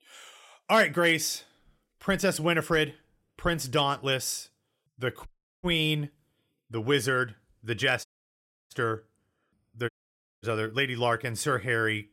All right, Grace, Princess Winifred, Prince Dauntless, the Queen, The Wizard, The Jester, There's other Lady Larkin, Sir Harry,